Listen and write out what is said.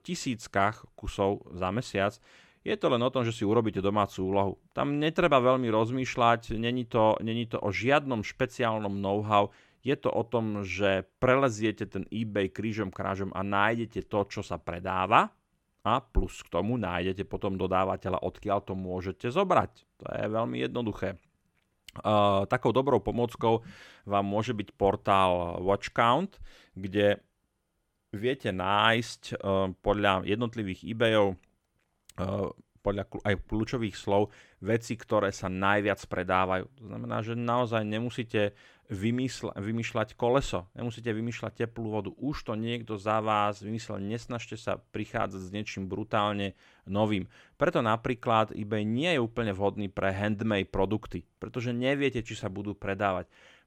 tisíckách kusov za mesiac. Je to len o tom, že si urobíte domácu úlohu. Tam netreba veľmi rozmýšľať, není to, to o žiadnom špeciálnom know-how. Je to o tom, že preleziete ten eBay krížom krážom a nájdete to, čo sa predáva a plus k tomu nájdete potom dodávateľa, odkiaľ to môžete zobrať. To je veľmi jednoduché. Uh, takou dobrou pomockou vám môže byť portál WatchCount, kde... Viete nájsť uh, podľa jednotlivých ebayov, uh, podľa klu- aj kľúčových slov, veci, ktoré sa najviac predávajú. To znamená, že naozaj nemusíte vymysl- vymýšľať koleso, nemusíte vymýšľať teplú vodu. Už to niekto za vás vymyslel. Nesnažte sa prichádzať s niečím brutálne novým. Preto napríklad ebay nie je úplne vhodný pre handmade produkty, pretože neviete, či sa budú predávať.